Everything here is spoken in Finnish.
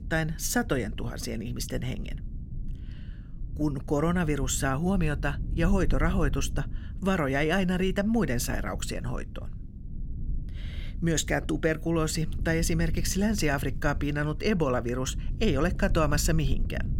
satojen tuhansien ihmisten hengen. Kun koronavirus saa huomiota ja hoitorahoitusta, varoja ei aina riitä muiden sairauksien hoitoon. Myöskään tuberkuloosi tai esimerkiksi Länsi-Afrikkaa piinannut ebolavirus ei ole katoamassa mihinkään.